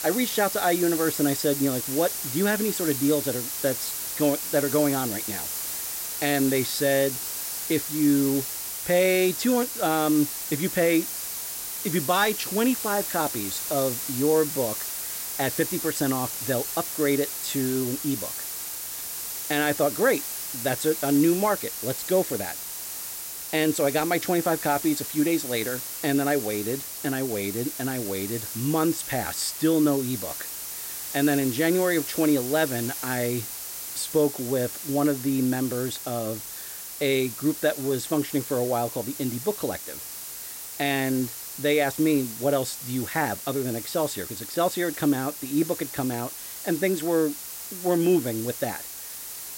I reached out to iUniverse and I said, "You know, like, what do you have any sort of deals that are that's going that are going on right now?" And they said, "If you pay two, um, if you pay, if you buy twenty five copies of your book at fifty percent off, they'll upgrade it to an ebook." and i thought great that's a, a new market let's go for that and so i got my 25 copies a few days later and then i waited and i waited and i waited months passed still no ebook and then in january of 2011 i spoke with one of the members of a group that was functioning for a while called the indie book collective and they asked me what else do you have other than excelsior because excelsior had come out the ebook had come out and things were were moving with that